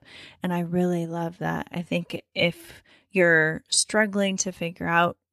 And I really love that. I think if you're struggling to figure out,